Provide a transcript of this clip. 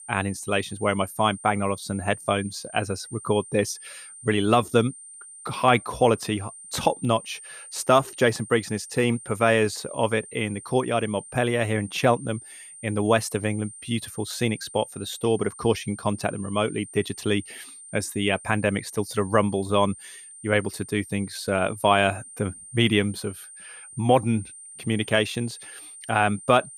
and installations. Wearing my fine Bang Olufsen headphones as I record this, really love them. High quality, top notch stuff. Jason Briggs and his team, purveyors of it in the courtyard in Montpellier here in Cheltenham in the west of England. Beautiful scenic spot for the store. But of course, you can contact them remotely, digitally as the uh, pandemic still sort of rumbles on. You're able to do things uh, via the mediums of modern communications. Um, but